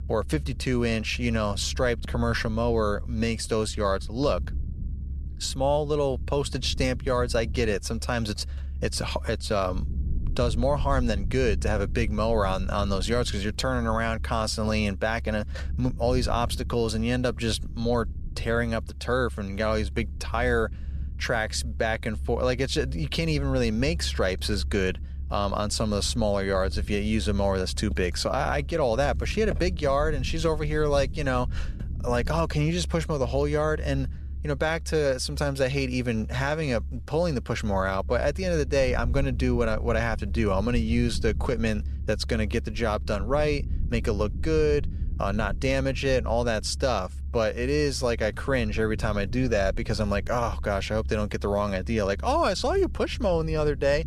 or 52 inch, you know, striped commercial mower makes those yards look Small little postage stamp yards, I get it. Sometimes it's, it's, it's, um, does more harm than good to have a big mower on on those yards because you're turning around constantly and backing up all these obstacles and you end up just more tearing up the turf and you got all these big tire tracks back and forth. Like it's, you can't even really make stripes as good, um, on some of the smaller yards if you use a mower that's too big. So I, I get all that. But she had a big yard and she's over here, like, you know, like, oh, can you just push mow the whole yard? And, you know back to sometimes i hate even having a pulling the push more out but at the end of the day i'm going to do what I, what I have to do i'm going to use the equipment that's going to get the job done right make it look good uh, not damage it and all that stuff. But it is like I cringe every time I do that because I'm like, oh gosh, I hope they don't get the wrong idea. Like, oh, I saw you push mowing the other day.